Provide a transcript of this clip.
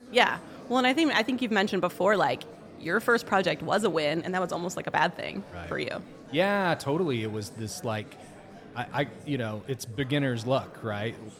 Yeah. Well, and I think I think you've mentioned before like your first project was a win and that was almost like a bad thing right. for you. Yeah, totally. It was this like I I you know, it's beginner's luck, right?